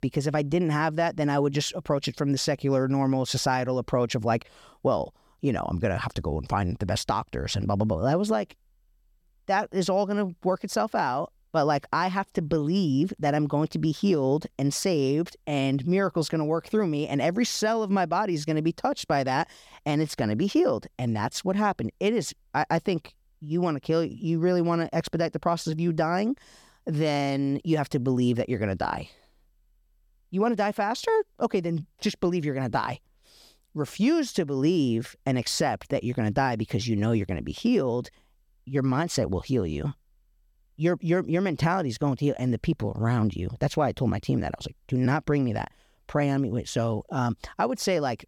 because if I didn't have that, then I would just approach it from the secular, normal societal approach of like, well, you know, I'm going to have to go and find the best doctors and blah blah blah. That was like, that is all going to work itself out but like i have to believe that i'm going to be healed and saved and miracles going to work through me and every cell of my body is going to be touched by that and it's going to be healed and that's what happened it is i, I think you want to kill you really want to expedite the process of you dying then you have to believe that you're going to die you want to die faster okay then just believe you're going to die refuse to believe and accept that you're going to die because you know you're going to be healed your mindset will heal you your your your mentality is going to you and the people around you. That's why I told my team that I was like do not bring me that. Pray on me so um I would say like